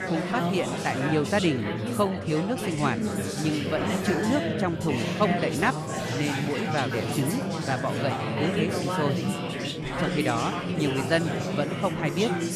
cũng phát hiện tại nhiều gia đình không thiếu nước sinh hoạt nhưng vẫn trữ nước trong thùng không đậy nắp nên muỗi vào đẻ trứng và bọ gậy cứ thế sinh sôi. Trong khi đó, nhiều người dân vẫn không hay biết